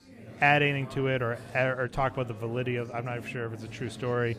Add anything to it, or or talk about the validity of. I'm not sure if it's a true story,